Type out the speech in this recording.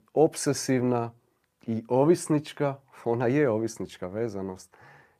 obsesivna i ovisnička, ona je ovisnička vezanost.